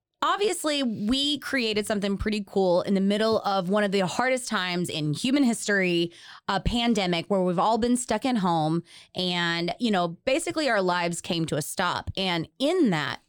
Obviously, we created something pretty cool in the middle of one of the hardest times in human history—a pandemic where we've all been stuck at home, and you know, basically our lives came to a stop. And in that,